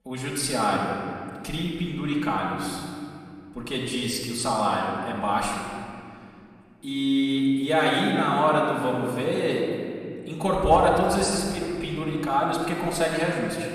o judiciário cripe penduricalhos porque diz que o salário é baixo, e, e aí, na hora do vamos ver, incorpora todos esses penduricalhos porque consegue reajuste.